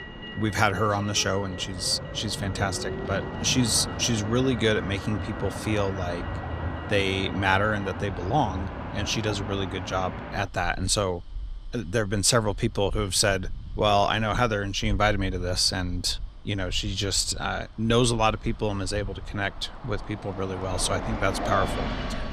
we've had her on the show and she's she's fantastic but she's she's really good at making people feel like they matter and that they belong and she does a really good job at that and so there have been several people who have said well i know heather and she invited me to this and you know she just uh, knows a lot of people and is able to connect with people really well so i think that's powerful